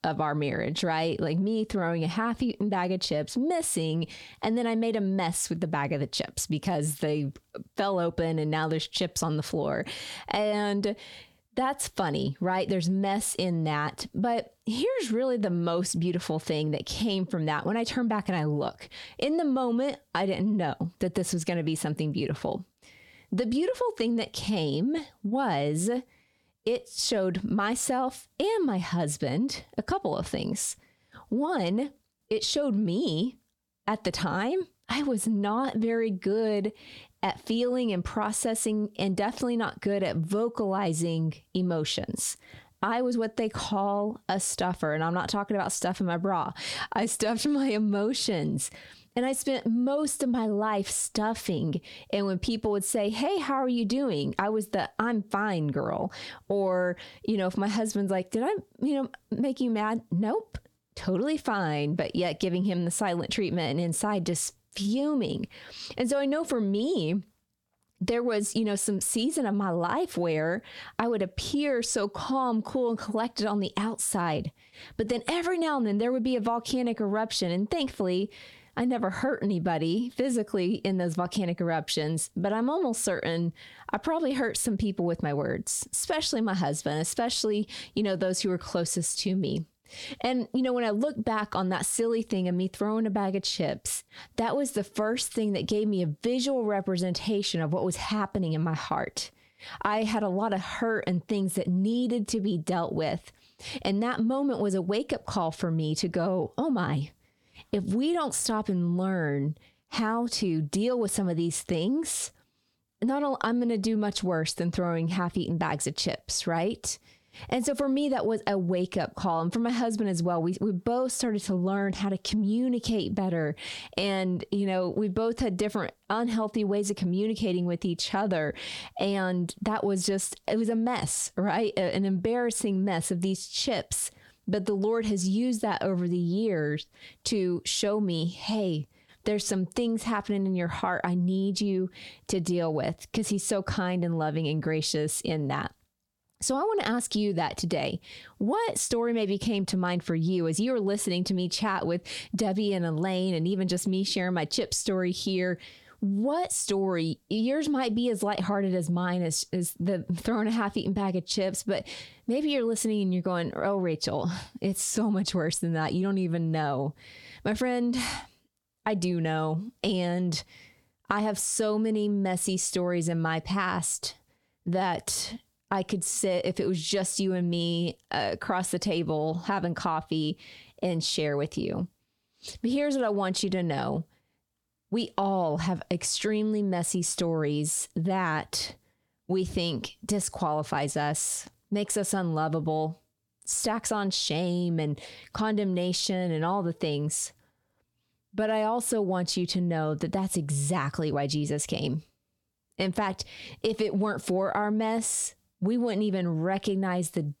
of our marriage, right? Like me throwing a half eaten bag of chips missing. And then I made a mess with the bag of the chips because they fell open and now there's chips on the floor. And that's funny, right? There's mess in that. But here's really the most beautiful thing that came from that. When I turn back and I look in the moment, I didn't know that this was going to be something beautiful. The beautiful thing that came was it showed myself. And my husband, a couple of things. One, it showed me at the time, I was not very good at feeling and processing, and definitely not good at vocalizing emotions. I was what they call a stuffer, and I'm not talking about stuffing my bra, I stuffed my emotions. And I spent most of my life stuffing. And when people would say, Hey, how are you doing? I was the I'm fine girl. Or, you know, if my husband's like, Did I, you know, make you mad? Nope, totally fine. But yet giving him the silent treatment and inside just fuming. And so I know for me, there was, you know, some season of my life where I would appear so calm, cool, and collected on the outside. But then every now and then there would be a volcanic eruption. And thankfully, i never hurt anybody physically in those volcanic eruptions but i'm almost certain i probably hurt some people with my words especially my husband especially you know those who were closest to me and you know when i look back on that silly thing of me throwing a bag of chips. that was the first thing that gave me a visual representation of what was happening in my heart i had a lot of hurt and things that needed to be dealt with and that moment was a wake up call for me to go oh my if we don't stop and learn how to deal with some of these things not all i'm going to do much worse than throwing half eaten bags of chips right and so for me that was a wake up call and for my husband as well we, we both started to learn how to communicate better and you know we both had different unhealthy ways of communicating with each other and that was just it was a mess right an embarrassing mess of these chips but the lord has used that over the years to show me, hey, there's some things happening in your heart I need you to deal with. Because he's so kind and loving and gracious in that. So I want to ask you that today. What story maybe came to mind for you as you were listening to me chat with Debbie and Elaine and even just me sharing my chip story here? What story? Yours might be as lighthearted as mine, as, as the throwing a half eaten bag of chips, but maybe you're listening and you're going, oh, Rachel, it's so much worse than that. You don't even know. My friend, I do know, and I have so many messy stories in my past that I could sit if it was just you and me across the table having coffee and share with you. But here's what I want you to know we all have extremely messy stories that we think disqualifies us, makes us unlovable, stacks on shame and condemnation and all the things. But I also want you to know that that's exactly why Jesus came. In fact, if it weren't for our mess, we wouldn't even recognize the